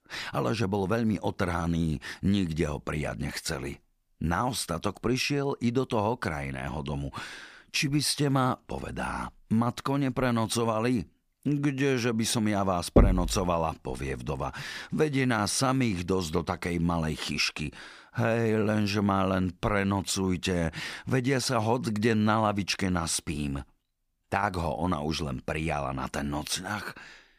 ale že bol veľmi otrhaný, nikde ho prijať chceli. Naostatok prišiel i do toho krajného domu. Či by ste ma, povedá matko, neprenocovali? Kdeže by som ja vás prenocovala? povie vdova. Vedie nás samých dosť do takej malej chyšky. Hej, lenže ma len prenocujte. Vedie sa hod, kde na lavičke naspím. Tak ho ona už len prijala na ten nocnách.